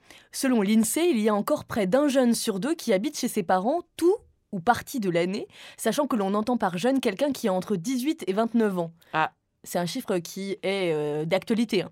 selon l'INSEE, il y a encore près d'un jeune sur deux qui habite chez ses parents tout ou partie de l'année, sachant que l'on entend par jeune quelqu'un qui a entre 18 et 29 ans. Ah, c'est un chiffre qui est euh, d'actualité.